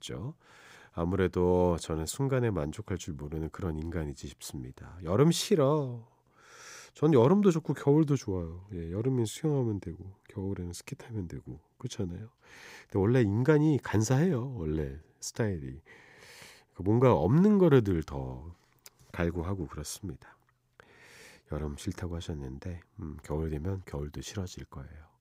아무래도 저는 순간에 만족할 줄 모르는 그런 인간이지 싶습니다. 여름 싫어. 전 여름도 좋고 겨울도 좋아요. 예, 여름엔 수영하면 되고, 겨울에는 스트타면 되고, 그렇잖아요. 근데 원래 인간이 간사해요. 원래 스타일이. 뭔가 없는 거를 들더갈구 하고 그렇습니다 여름 싫다고 하셨는데 음, 겨울 되면 겨울도 싫어질